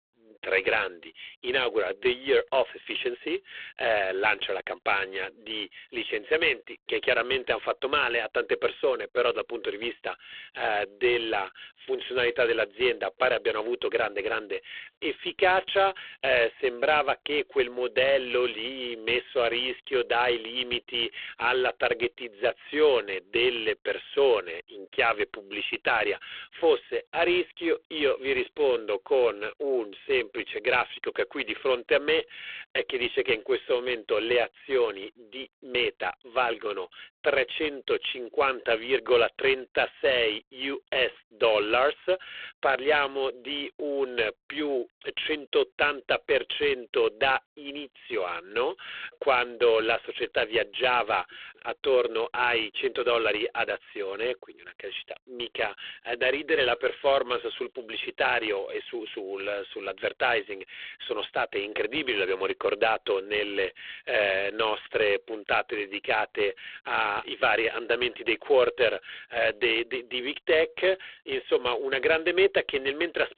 tra i grandi inaugura The Year of Efficiency eh, lancia la campagna di licenziamenti che chiaramente hanno fatto male a tante persone però dal punto di vista eh, della funzionalità dell'azienda pare abbiano avuto grande grande efficacia eh, sembrava che quel modello lì messo a rischio dai limiti alla targetizzazione delle persone in chiave pubblicitaria fosse a rischio io vi rispondo con un semplice grafico che qui di fronte a me è che dice che in questo momento le azioni di Meta valgono 350,36 US dollars. Parliamo di un più 180% da inizio anno, quando la società viaggiava attorno ai 100 dollari ad azione, quindi una crescita mica da ridere, la performance sul pubblicitario e su, sul, sull'advertising sono state incredibili, l'abbiamo ricordato nelle eh, nostre puntate dedicate ai vari andamenti dei quarter eh, de, de, di Big Tech, insomma una grande meta che nel mentre ha